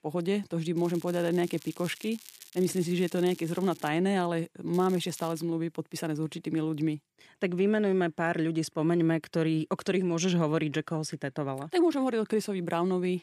pohode, to vždy môžem povedať aj nejaké pikošky. Nemyslím si, že je to nejaké zrovna tajné, ale máme ešte stále zmluvy podpísané s určitými ľuďmi. Tak vymenujme pár ľudí, spomeňme, ktorý, o ktorých môžeš hovoriť, že koho si tetovala. Tak môžem hovoriť o Chrisovi Brownovi,